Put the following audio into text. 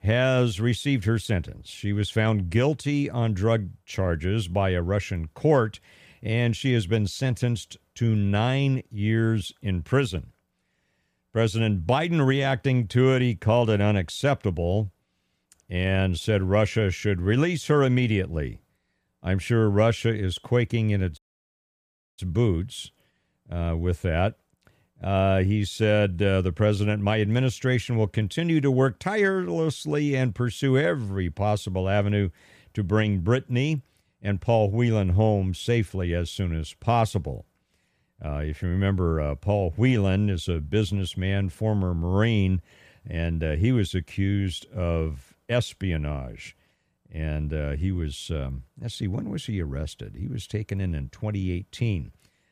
has received her sentence. She was found guilty on drug charges by a Russian court, and she has been sentenced to nine years in prison. President Biden reacting to it, he called it unacceptable and said Russia should release her immediately. I'm sure Russia is quaking in its boots uh, with that. Uh, he said, uh, the president, my administration will continue to work tirelessly and pursue every possible avenue to bring Brittany and Paul Whelan home safely as soon as possible. Uh, if you remember, uh, Paul Whelan is a businessman, former Marine, and uh, he was accused of espionage. And uh, he was, um, let's see, when was he arrested? He was taken in in 2018